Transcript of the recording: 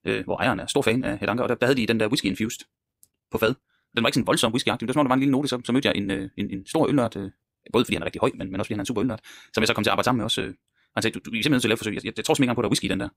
hvor ejeren er stor fan af Hedanker, og der, der havde de den der whisky Infused på fad, den var ikke sådan en voldsom whisky men det var som om, der var en lille note, så, så mødte jeg en, øh, en, en stor ølnørd, øh, både fordi han er rigtig høj, men, men også fordi han er en super ølnørd, som jeg så kom til at arbejde sammen med os. Øh. han sagde, du er simpelthen nødt til at lave et forsøg. Jeg, jeg, jeg, jeg tror simpelthen en engang på, at der er whisky i den der.